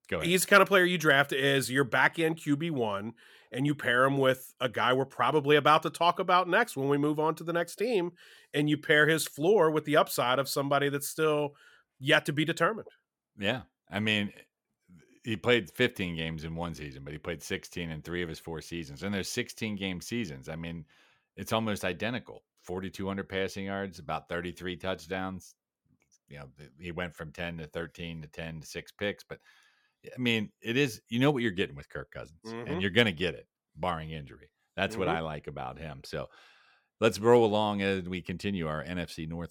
He's the kind of player you draft is your back end QB1, and you pair him with a guy we're probably about to talk about next when we move on to the next team. And you pair his floor with the upside of somebody that's still yet to be determined. Yeah. I mean, he played 15 games in one season, but he played 16 in three of his four seasons. And there's 16 game seasons. I mean, it's almost identical 4,200 passing yards, about 33 touchdowns. You know, he went from 10 to 13 to 10 to six picks, but. I mean, it is, you know what you're getting with Kirk Cousins. Mm-hmm. And you're gonna get it, barring injury. That's mm-hmm. what I like about him. So let's roll along as we continue our NFC